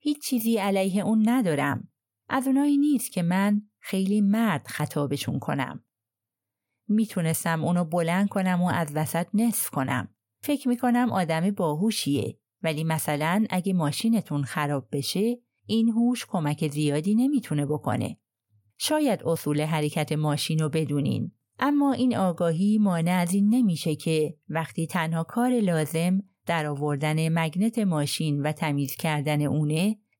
هیچ چیزی علیه اون ندارم. از اونایی نیست که من خیلی مرد خطابشون کنم. میتونستم اونو بلند کنم و از وسط نصف کنم. فکر میکنم آدم باهوشیه. ولی مثلا اگه ماشینتون خراب بشه این هوش کمک زیادی نمیتونه بکنه. شاید اصول حرکت ماشین رو بدونین اما این آگاهی مانع از این نمیشه که وقتی تنها کار لازم در آوردن مگنت ماشین و تمیز کردن اونه